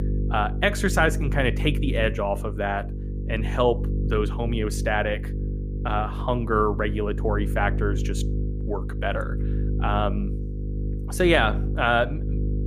Uh, exercise can kind of take the edge off of that and help those homeostatic uh, hunger regulatory factors just work better. Um, so yeah uh,